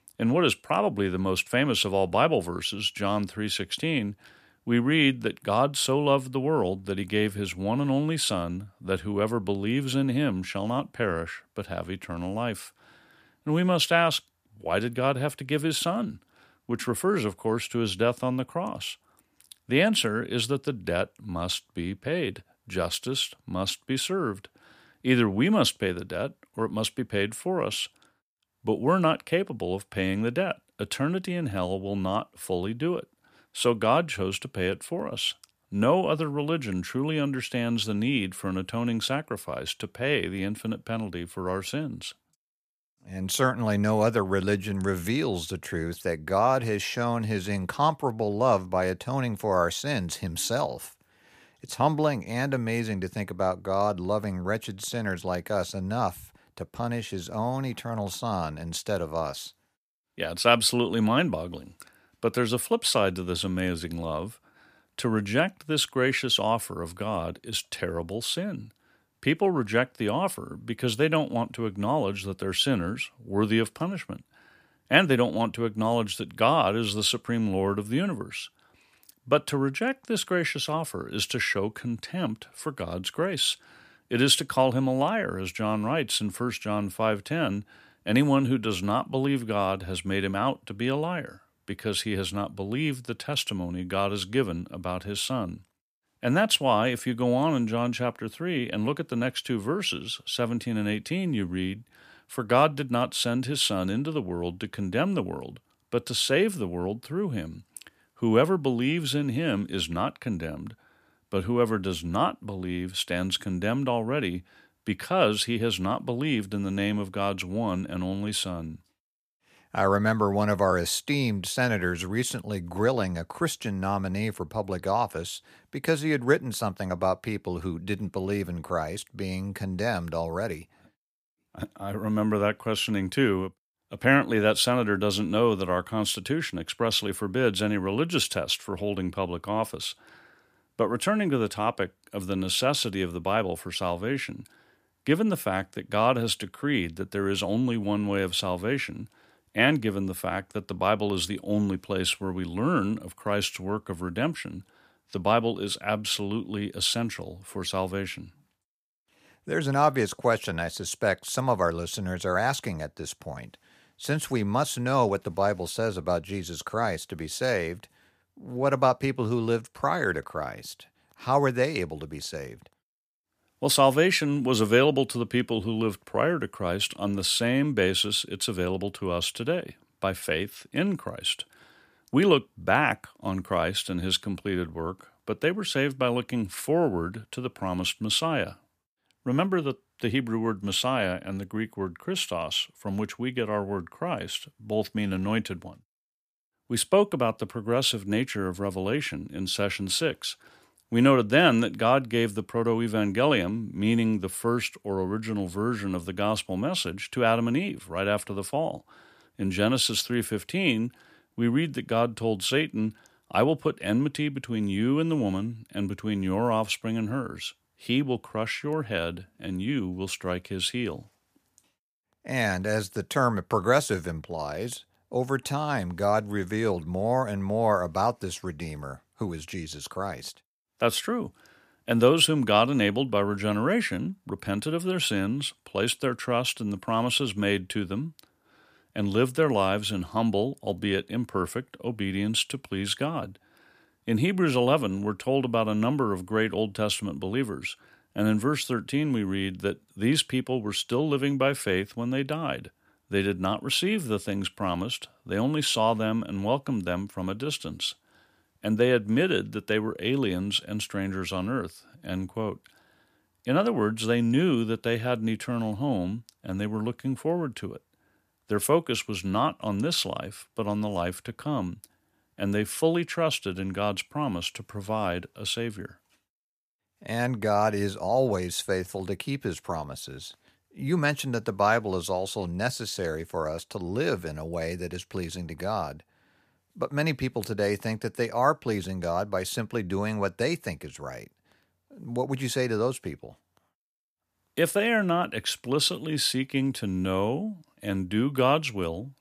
In what is probably the most famous of all Bible verses, John three sixteen, we read that God so loved the world that He gave His one and only Son that whoever believes in Him shall not perish but have eternal life. and we must ask, why did God have to give His son, which refers, of course to his death on the cross. The answer is that the debt must be paid, justice must be served, either we must pay the debt or it must be paid for us. But we're not capable of paying the debt. Eternity in hell will not fully do it. So God chose to pay it for us. No other religion truly understands the need for an atoning sacrifice to pay the infinite penalty for our sins. And certainly no other religion reveals the truth that God has shown his incomparable love by atoning for our sins himself. It's humbling and amazing to think about God loving wretched sinners like us enough to punish his own eternal son instead of us. yeah it's absolutely mind-boggling but there's a flip side to this amazing love. to reject this gracious offer of god is terrible sin people reject the offer because they don't want to acknowledge that they're sinners worthy of punishment and they don't want to acknowledge that god is the supreme lord of the universe but to reject this gracious offer is to show contempt for god's grace. It is to call him a liar as John writes in 1 John 5:10, anyone who does not believe God has made him out to be a liar because he has not believed the testimony God has given about his son. And that's why if you go on in John chapter 3 and look at the next two verses, 17 and 18, you read, for God did not send his son into the world to condemn the world, but to save the world through him. Whoever believes in him is not condemned. But whoever does not believe stands condemned already because he has not believed in the name of God's one and only Son. I remember one of our esteemed senators recently grilling a Christian nominee for public office because he had written something about people who didn't believe in Christ being condemned already. I remember that questioning too. Apparently, that senator doesn't know that our Constitution expressly forbids any religious test for holding public office. But returning to the topic of the necessity of the Bible for salvation, given the fact that God has decreed that there is only one way of salvation, and given the fact that the Bible is the only place where we learn of Christ's work of redemption, the Bible is absolutely essential for salvation. There's an obvious question I suspect some of our listeners are asking at this point. Since we must know what the Bible says about Jesus Christ to be saved, what about people who lived prior to Christ? How were they able to be saved? Well, salvation was available to the people who lived prior to Christ on the same basis it's available to us today by faith in Christ. We look back on Christ and his completed work, but they were saved by looking forward to the promised Messiah. Remember that the Hebrew word Messiah and the Greek word Christos, from which we get our word Christ, both mean anointed one. We spoke about the progressive nature of Revelation in session six. We noted then that God gave the proto evangelium, meaning the first or original version of the gospel message to Adam and Eve right after the fall. In Genesis three hundred fifteen, we read that God told Satan, I will put enmity between you and the woman and between your offspring and hers. He will crush your head, and you will strike his heel. And as the term progressive implies, over time, God revealed more and more about this Redeemer, who is Jesus Christ. That's true. And those whom God enabled by regeneration repented of their sins, placed their trust in the promises made to them, and lived their lives in humble, albeit imperfect, obedience to please God. In Hebrews 11, we're told about a number of great Old Testament believers. And in verse 13, we read that these people were still living by faith when they died. They did not receive the things promised. They only saw them and welcomed them from a distance. And they admitted that they were aliens and strangers on earth. In other words, they knew that they had an eternal home, and they were looking forward to it. Their focus was not on this life, but on the life to come. And they fully trusted in God's promise to provide a Savior. And God is always faithful to keep his promises. You mentioned that the Bible is also necessary for us to live in a way that is pleasing to God. But many people today think that they are pleasing God by simply doing what they think is right. What would you say to those people? If they are not explicitly seeking to know and do God's will